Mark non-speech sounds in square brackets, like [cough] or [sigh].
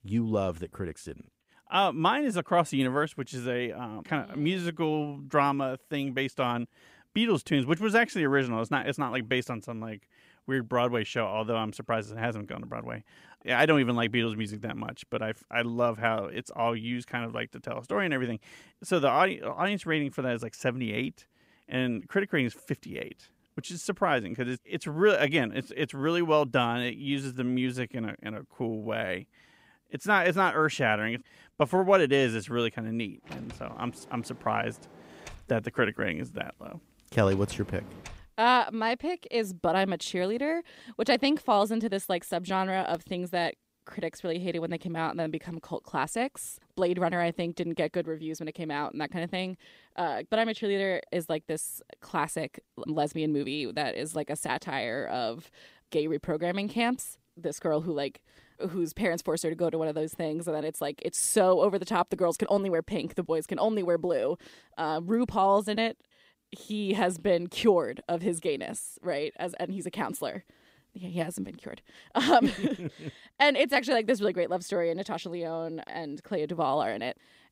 you love that critics didn't? Uh Mine is Across the Universe which is a uh, kind of a musical drama thing based on Beatles tunes which was actually original it's not it's not like based on some like weird Broadway show although I'm surprised it hasn't gone to Broadway. I don't even like Beatles music that much but I've, I love how it's all used kind of like to tell a story and everything. So the audience, audience rating for that is like 78 and critic rating is 58 which is surprising cuz it's it's really again it's it's really well done. It uses the music in a in a cool way. It's not, it's not earth-shattering but for what it is it's really kind of neat and so I'm, I'm surprised that the critic rating is that low kelly what's your pick uh, my pick is but i'm a cheerleader which i think falls into this like subgenre of things that critics really hated when they came out and then become cult classics blade runner i think didn't get good reviews when it came out and that kind of thing uh, but i'm a cheerleader is like this classic lesbian movie that is like a satire of gay reprogramming camps this girl who like whose parents force her to go to one of those things and then it's like it's so over the top the girls can only wear pink the boys can only wear blue uh Paul's in it he has been cured of his gayness right as and he's a counselor he hasn't been cured um [laughs] [laughs] and it's actually like this really great love story and Natasha Leon and Clay Duval are in it